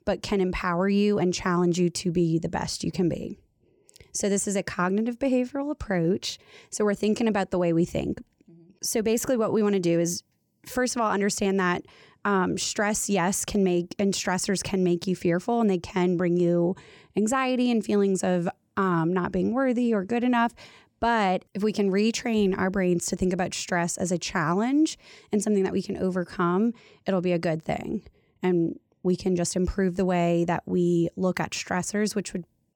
but can empower you and challenge you to be the best you can be. So, this is a cognitive behavioral approach. So, we're thinking about the way we think. Mm-hmm. So, basically, what we want to do is first of all, understand that um, stress, yes, can make, and stressors can make you fearful and they can bring you anxiety and feelings of um, not being worthy or good enough. But if we can retrain our brains to think about stress as a challenge and something that we can overcome, it'll be a good thing, and we can just improve the way that we look at stressors, which would